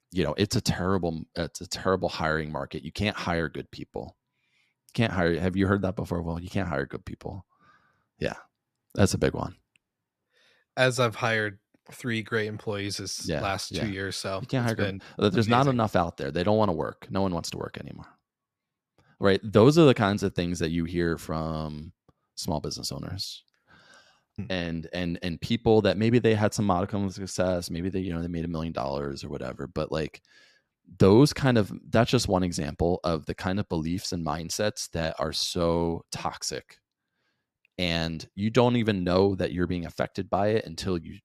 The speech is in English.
you know, it's a terrible, it's a terrible hiring market. You can't hire good people. You can't hire. Have you heard that before? Well, you can't hire good people. Yeah. That's a big one. As I've hired three great employees this yeah, last two yeah. years, so you can't hire there's Amazing. not enough out there. They don't want to work. No one wants to work anymore, right? Those are the kinds of things that you hear from small business owners and and and people that maybe they had some modicum of success maybe they you know they made a million dollars or whatever but like those kind of that's just one example of the kind of beliefs and mindsets that are so toxic and you don't even know that you're being affected by it until you